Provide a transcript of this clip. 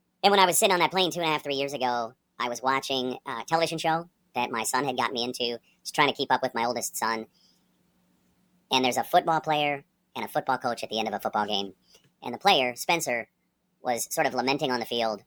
And when I was sitting on that plane two and a half, three years ago, I was watching a television show that my son had gotten me into, just trying to keep up with my oldest son. And there's a football player and a football coach at the end of a football game, and the player Spencer was sort of lamenting on the field